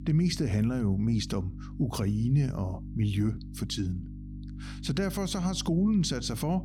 Det meste handler jo mest om Ukraine og miljø for tiden. Så derfor så har skolen sat sig for